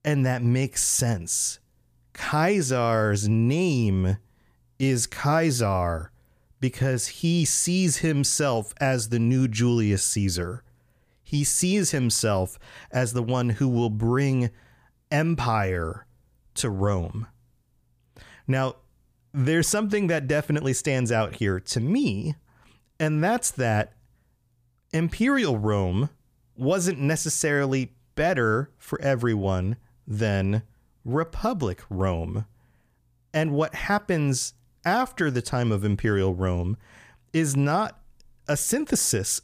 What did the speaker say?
And that makes sense. Kaisar's name is Kaisar because he sees himself as the new Julius Caesar. He sees himself as the one who will bring empire. To Rome. Now, there's something that definitely stands out here to me, and that's that Imperial Rome wasn't necessarily better for everyone than Republic Rome. And what happens after the time of Imperial Rome is not a synthesis